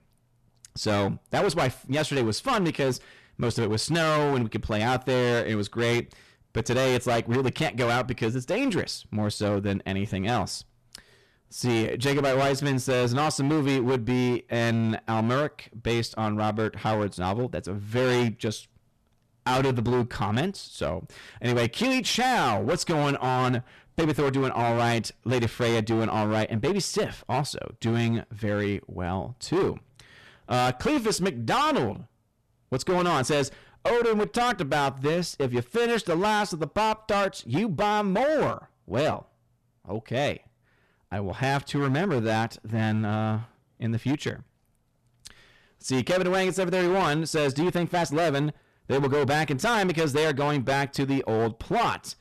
So that was why yesterday was fun because most of it was snow and we could play out there and it was great. But today it's like, we really can't go out because it's dangerous more so than anything else. See Jacobite Wiseman says an awesome movie would be an Almeric based on Robert Howard's novel. That's a very just out of the blue comment. So anyway, Keeley Chow, what's going on? Baby Thor doing all right? Lady Freya doing all right? And baby Sif also doing very well too. Uh, Clefus McDonald, what's going on? Says Odin. We talked about this. If you finish the last of the Pop Tarts, you buy more. Well, okay. I will have to remember that then uh, in the future. See, Kevin Wang at seven thirty-one says, "Do you think Fast Eleven they will go back in time because they are going back to the old plot?"